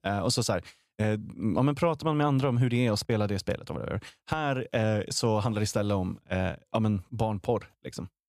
äh, och så, så här, äh, ja, men pratar man med andra om hur det är att spela det spelet. Och vad det är. Här äh, så handlar det istället om, äh, om en barnporr. Liksom.